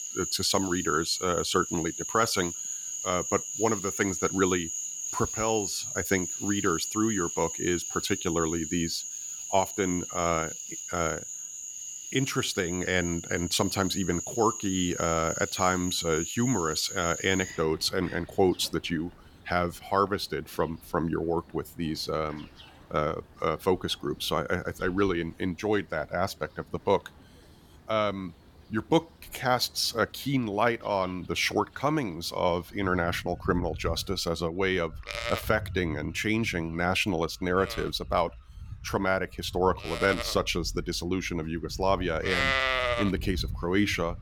uh, to some readers, uh, certainly depressing. Uh, but one of the things that really propels, I think, readers through your book is particularly these often uh, uh, interesting and and sometimes even quirky, uh, at times uh, humorous uh, anecdotes and and quotes that you have harvested from from your work with these um, uh, uh, focus groups. So I, I, I really in, enjoyed that aspect of the book. Um, your book casts a keen light on the shortcomings of international criminal justice as a way of affecting and changing nationalist narratives about traumatic historical events such as the dissolution of yugoslavia and in the case of croatia